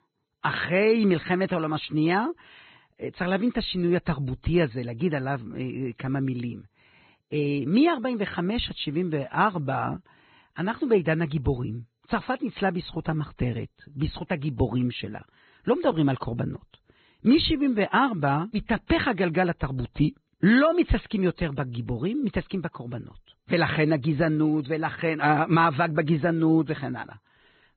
אחרי מלחמת העולם השנייה? צריך להבין את השינוי התרבותי הזה, להגיד עליו אה, כמה מילים. אה, מ-45 עד 74, אנחנו בעידן הגיבורים. צרפת ניצלה בזכות המחתרת, בזכות הגיבורים שלה. לא מדברים על קורבנות. מ-74 מתהפך הגלגל התרבותי, לא מתעסקים יותר בגיבורים, מתעסקים בקורבנות. ולכן הגזענות, ולכן המאבק בגזענות וכן הלאה.